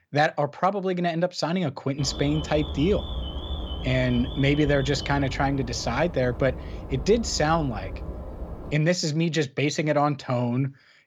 that are probably going to end up signing a Quentin Spain type deal. And maybe they're just kind of trying to decide there, but it did sound like, and this is me just basing it on tone